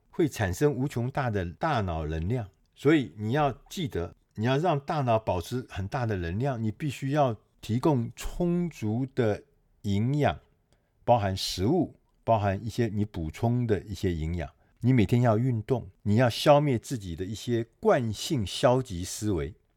，会产生无穷大的大脑能量。所以你要记得，你要让大脑保持很大的能量，你必须要提供充足的营养，包含食物，包含一些你补充的一些营养。你每天要运动，你要消灭自己的一些惯性消极思维